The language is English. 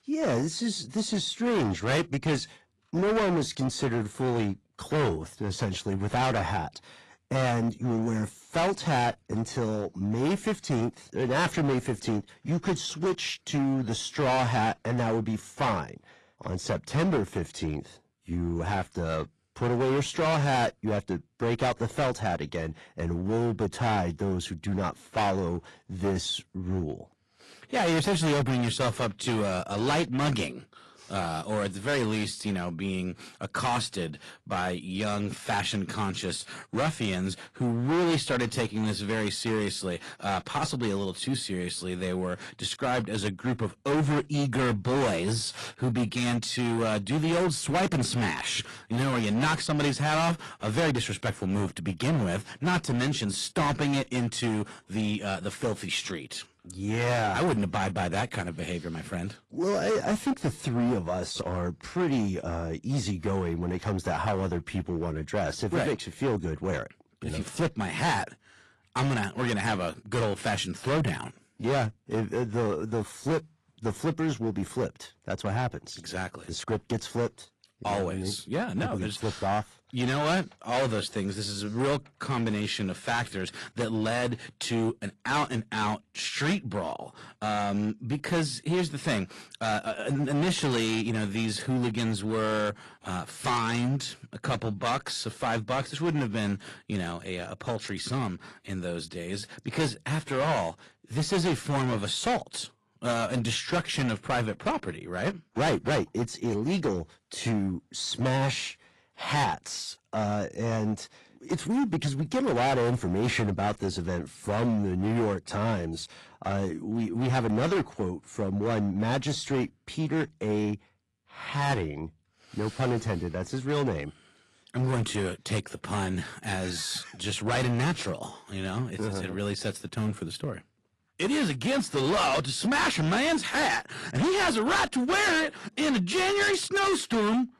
yeah this is this is strange right because no one was considered fully clothed essentially without a hat and you would wear a felt hat until may 15th and after may 15th you could switch to the straw hat and that would be fine on september 15th you have to Put away your straw hat, you have to break out the felt hat again, and woe betide those who do not follow this rule. Yeah, you're essentially opening yourself up to a, a light mugging. Uh, or at the very least, you know, being accosted by young, fashion-conscious ruffians who really started taking this very seriously—possibly uh, a little too seriously—they were described as a group of overeager boys who began to uh, do the old swipe and smash, you know, where you knock somebody's hat off—a very disrespectful move to begin with. Not to mention stomping it into the uh, the filthy street yeah i wouldn't abide by that kind of behavior my friend well i, I think the three of us are pretty uh, easygoing when it comes to how other people want to dress if right. it makes you feel good wear it but if know. you flip my hat i'm gonna we're gonna have a good old-fashioned throwdown yeah it, uh, the the flip the flippers will be flipped that's what happens exactly the script gets flipped Always, yeah, no, flipped off. You know what? All of those things. This is a real combination of factors that led to an out-and-out out street brawl. Um, because here's the thing: uh, initially, you know, these hooligans were uh, fined a couple bucks, a five bucks. This wouldn't have been, you know, a, a paltry sum in those days. Because after all, this is a form of assault. Uh, and destruction of private property, right? Right, right. It's illegal to smash hats. Uh, and it's weird because we get a lot of information about this event from the New York Times. Uh, we, we have another quote from one magistrate, Peter A. Hatting. No pun intended, that's his real name. I'm going to take the pun as just right and natural. You know, it's, uh-huh. it really sets the tone for the story. It is against the law to smash a man's hat and he has a right to wear it in a January snowstorm